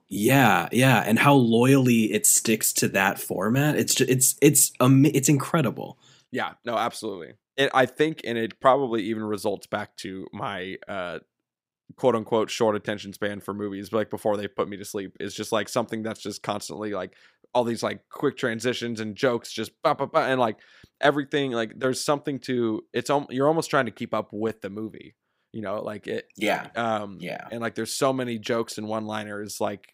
yeah yeah and how loyally it sticks to that format it's just it's it's a it's, it's incredible yeah no absolutely and i think and it probably even results back to my uh Quote unquote short attention span for movies, like before they put me to sleep, is just like something that's just constantly like all these like quick transitions and jokes, just bah, bah, bah, and like everything. Like, there's something to it's almost you're almost trying to keep up with the movie, you know, like it, yeah, um, yeah, and like there's so many jokes and one liners, like